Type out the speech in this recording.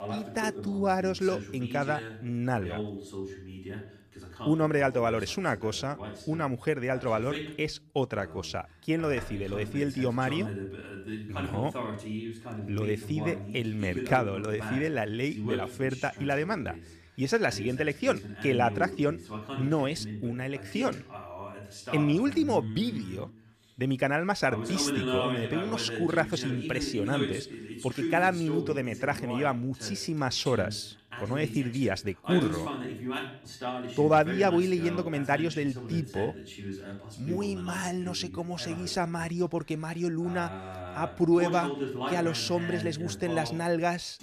Y tatuároslo en cada nalga. Un hombre de alto valor es una cosa. Una mujer de alto valor es otra cosa. ¿Quién lo decide? ¿Lo decide el tío Mario? No. Lo decide el mercado. Lo decide la ley de la oferta y la demanda. Y esa es la siguiente lección, que la atracción no es una elección. En mi último vídeo, de mi canal más artístico, donde me pego unos currazos impresionantes, porque cada minuto de metraje me lleva muchísimas horas, por no decir días de curro, todavía voy leyendo comentarios del tipo, muy mal, no sé cómo seguís a Mario, porque Mario Luna aprueba que a los hombres les gusten las nalgas